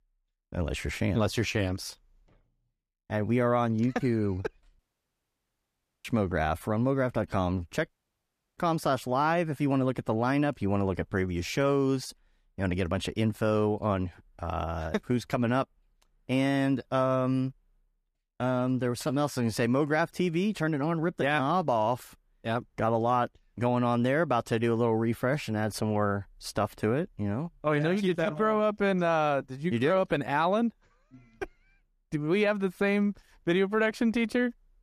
Unless you're shams. Unless you're shams. And we are on YouTube. slash mograph run mograph dot com check slash live if you want to look at the lineup you want to look at previous shows you want to get a bunch of info on uh who's coming up and um um there was something else i can say mograph tv turn it on rip the yeah. knob off yep got a lot going on there about to do a little refresh and add some more stuff to it you know oh you yeah. know you did that you grow on. up in uh did you, you grow did? up in allen do we have the same video production teacher